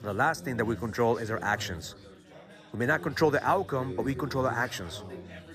the last thing that we control is our actions. We may not control the outcome, but we control our actions.